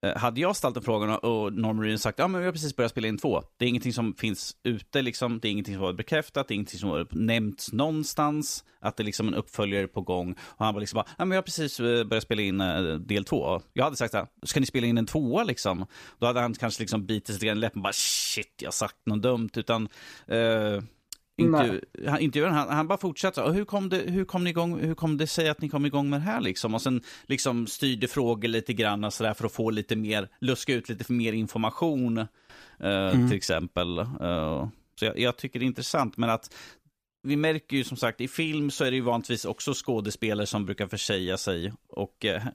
hade jag ställt en fråga och Normalryd sagt att ja, vi precis börjat spela in två, det är ingenting som finns ute, liksom. det är ingenting som har bekräftat, det är ingenting som har nämnts någonstans, att det är liksom en uppföljare på gång. Och Han var liksom bara, ja, men jag har precis börjat spela in del två. Jag hade sagt det här, ska ni spela in en två liksom? Då hade han kanske liksom bitit sig i läppen och bara, shit, jag har sagt något dumt. Utan... Eh... Inte, han, han bara fortsatte. Hur, hur, hur kom det sig att ni kom igång med det här? Liksom? Och sen liksom, styrde frågor lite grann och så där, för att få lite mer, luska ut lite mer information eh, mm. till exempel. Uh, så jag, jag tycker det är intressant. Men att, vi märker ju som sagt i film så är det ju vanligtvis också skådespelare som brukar försäga sig. Och